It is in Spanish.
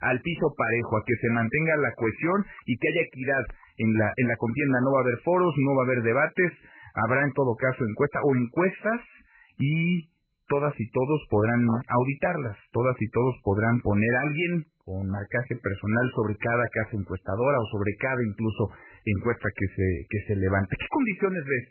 al piso parejo a que se mantenga la cohesión y que haya equidad en la en la contienda no va a haber foros no va a haber debates habrá en todo caso encuesta o encuestas y todas y todos podrán auditarlas, todas y todos podrán poner a alguien con marcaje personal sobre cada casa encuestadora o sobre cada incluso encuesta que se que se levante. ¿Qué condiciones ves